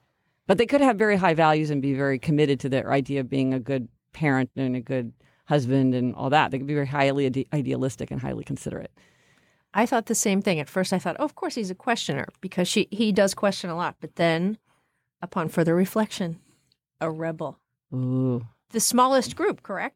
But they could have very high values and be very committed to their idea of being a good parent and a good husband and all that. They could be very highly ide- idealistic and highly considerate. I thought the same thing. At first I thought, oh, of course he's a questioner because she he does question a lot. But then, upon further reflection, a rebel. Ooh. The smallest group,